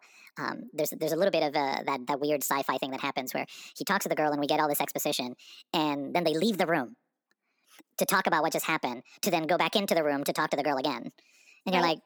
Um, there 's there 's a little bit of uh, that that weird sci fi thing that happens where he talks to the girl and we get all this exposition and then they leave the room to talk about what just happened to then go back into the room to talk to the girl again and you 're